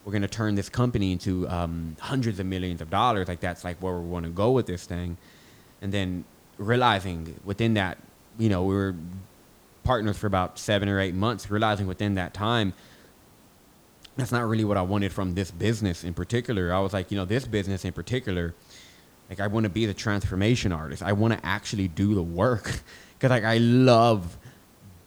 we're going to turn this company into um, hundreds of millions of dollars like that's like where we want to go with this thing and then realizing within that you know we were partners for about seven or eight months realizing within that time that's not really what i wanted from this business in particular i was like you know this business in particular like i want to be the transformation artist i want to actually do the work cuz like i love